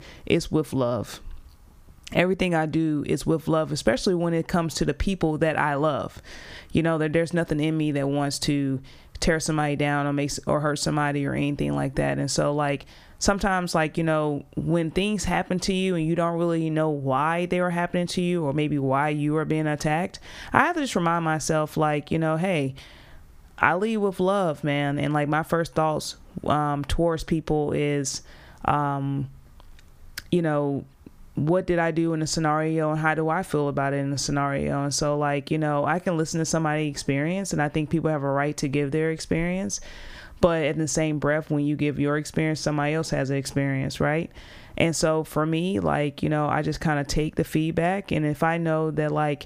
it's with love. Everything I do is with love, especially when it comes to the people that I love, you know that there, there's nothing in me that wants to tear somebody down or make, or hurt somebody or anything like that. And so like, sometimes like, you know, when things happen to you and you don't really know why they are happening to you, or maybe why you are being attacked, I have to just remind myself, like, you know, Hey, I leave with love, man. And like my first thoughts, um, towards people is, um, you know, what did i do in the scenario and how do i feel about it in the scenario and so like you know i can listen to somebody's experience and i think people have a right to give their experience but in the same breath when you give your experience somebody else has an experience right and so for me like you know i just kind of take the feedback and if i know that like